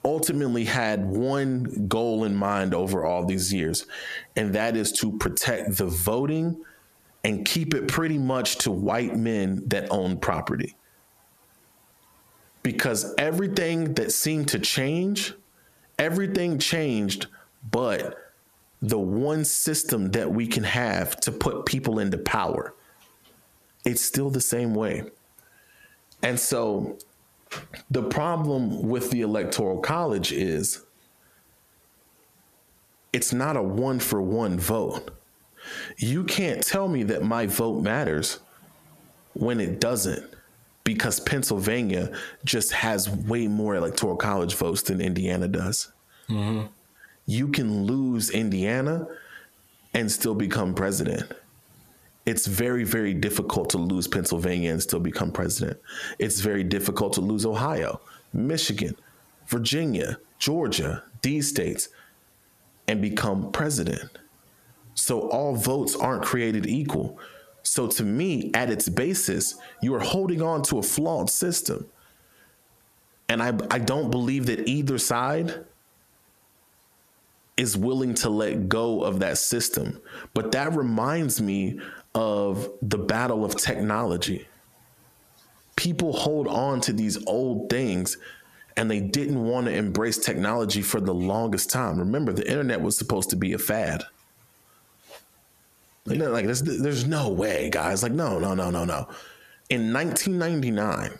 ultimately had one goal in mind over all these years. And that is to protect the voting and keep it pretty much to white men that own property. Because everything that seemed to change, everything changed, but the one system that we can have to put people into power it's still the same way and so the problem with the electoral college is it's not a one-for-one one vote you can't tell me that my vote matters when it doesn't because pennsylvania just has way more electoral college votes than indiana does mm-hmm. You can lose Indiana and still become president. It's very, very difficult to lose Pennsylvania and still become president. It's very difficult to lose Ohio, Michigan, Virginia, Georgia, these states, and become president. So all votes aren't created equal. So to me, at its basis, you are holding on to a flawed system. And I, I don't believe that either side is willing to let go of that system but that reminds me of the battle of technology people hold on to these old things and they didn't want to embrace technology for the longest time remember the internet was supposed to be a fad like there's, there's no way guys like no no no no no in